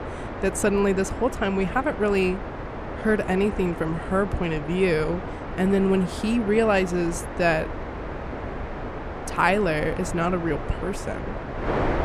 that suddenly this whole time we haven't really heard anything from her point of view, and then when he realizes that Tyler is not a real person,